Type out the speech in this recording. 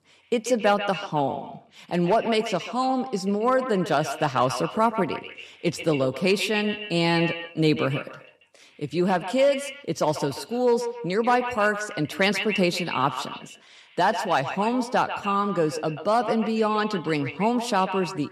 it's about the home. And what makes a home is more than just the house or property, it's the location and neighborhood. If you have kids, it's also schools, nearby parks, and transportation options. That's why homes.com goes above and beyond to bring home shoppers the